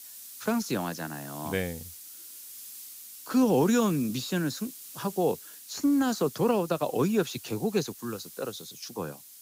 프랑스 영화잖아요. 네. 그 어려운 미션을 승, 하고, 신나서 돌아오다가 어이없이 계곡에서 굴러서 떨어져서 죽어요.